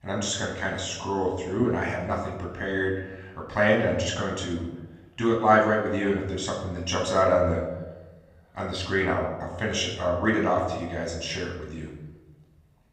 and i'm just going to kind of scroll through and i have nothing prepared or planned and i'm just going to do it live right with you and if there's something that jumps out on the on the screen i'll, I'll finish it i'll uh, read it off to you guys and share it with you